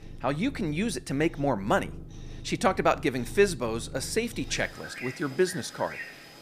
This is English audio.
how you can use it to make more money. She talked about giving FISBOs a safety checklist with your business card.